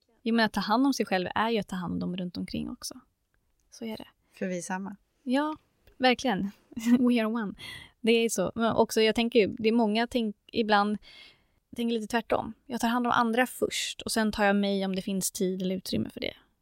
Jag ja, men att ta hand om sig själv är ju att ta hand om runt omkring också. Så är det. För vi är samma. Ja, verkligen. We are one. Det är så. Men också, jag tänker ju, det är många ting tänk, ibland tänker lite tvärtom. Jag tar hand om andra först och sen tar jag mig om det finns tid eller utrymme för det.